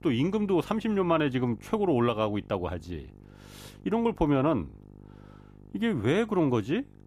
임금도 30년 만에 지금 최고로 올라가고 있다고 하지. 이런 걸 보면은, 이게 왜 그런 거지?